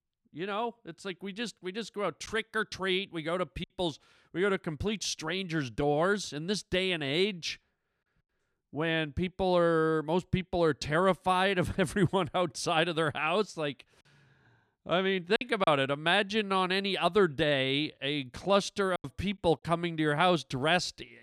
You know, it's like we just we just go out trick or treat. We go to people's. We go to complete strangers' doors in this day and age, when people are most people are terrified of everyone outside of their house, like. I mean, think about it. Imagine on any other day a cluster of people coming to your house dressed